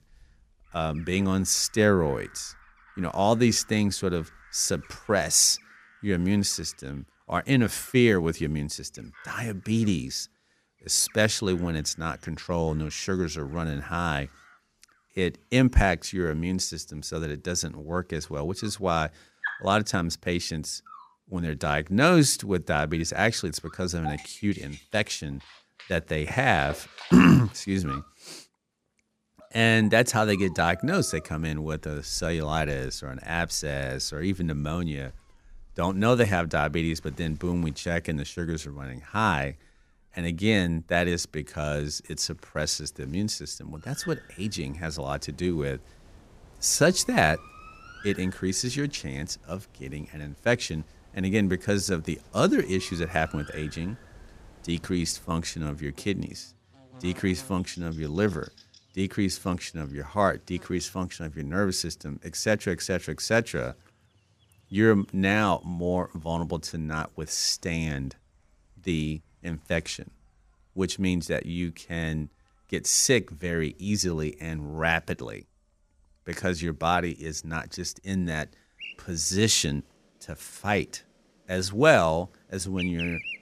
um, being on steroids, you know, all these things sort of suppress your immune system or interfere with your immune system. Diabetes, especially when it's not controlled, no sugars are running high, it impacts your immune system so that it doesn't work as well, which is why a lot of times patients when they're diagnosed with diabetes actually it's because of an acute infection that they have excuse me and that's how they get diagnosed they come in with a cellulitis or an abscess or even pneumonia don't know they have diabetes but then boom we check and the sugars are running high and again that is because it suppresses the immune system well that's what aging has a lot to do with such that it increases your chance of getting an infection and again, because of the other issues that happen with aging decreased function of your kidneys, decreased function of your liver, decreased function of your heart, decreased function of your nervous system, et cetera, et cetera, et cetera, you're now more vulnerable to not withstand the infection, which means that you can get sick very easily and rapidly because your body is not just in that position. To fight as well as when you're